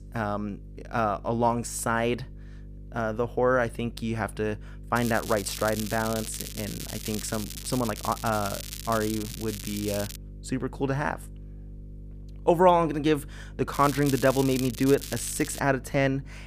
um, uh, alongside uh, the horror, I think you have to find that right stride and balance, and I think some, someone like uh, Ari would be uh, super cool to have. Overall, I'm gonna give The Conjuring the Devil Made Me Do It a 6 out of 10.